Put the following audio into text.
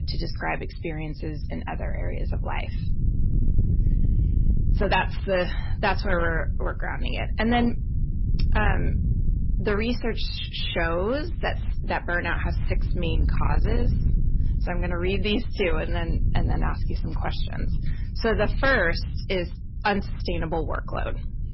to describe experiences in other areas of life. So that's, the, that's where we're, we're grounding it. And then, um the research shows that that burnout has six main causes. So I'm going to read these two and then and then ask you some questions. So the first is unsustainable workload.